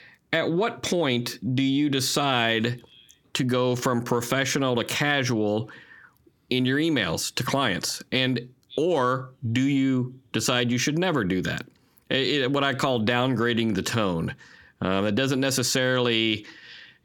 At what point do you decide? To go from professional to casual in your emails to clients. And or do you decide you should never do that? It, what I call downgrading the tone. That um, doesn't necessarily,